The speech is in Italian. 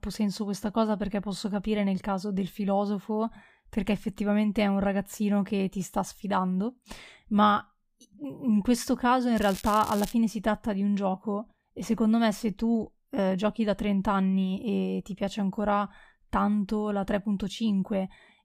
senso questa cosa perché posso capire nel caso del filosofo, perché effettivamente è un ragazzino che ti sta sfidando, ma in questo caso in realtà alla fine si tratta di un gioco e secondo me se tu eh, giochi da 30 anni e ti piace ancora tanto la